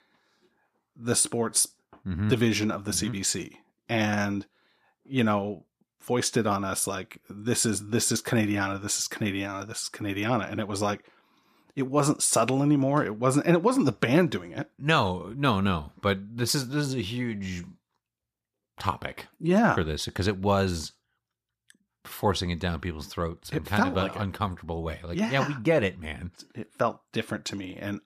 the sports mm-hmm. division of the mm-hmm. CBC. And, you know, voiced it on us like this is this is Canadiana, this is Canadiana, this is Canadiana. And it was like it wasn't subtle anymore. It wasn't and it wasn't the band doing it. No, no, no. But this is this is a huge topic. Yeah. For this. Because it was Forcing it down people's throats in it kind felt of like an a, uncomfortable way. Like, yeah, yeah, we get it, man. It felt different to me. And